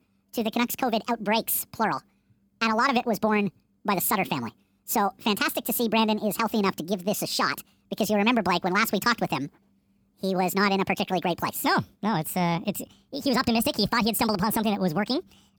to the Canucks' COVID outbreaks, plural, and a lot of it was borne by the Sutter family. So fantastic to see Brandon is healthy enough to give this a shot. Because you remember Blake, when last we talked with him, he was not in a particularly great place. No, no, it's uh, it's he was optimistic. He thought he had stumbled upon something that was working,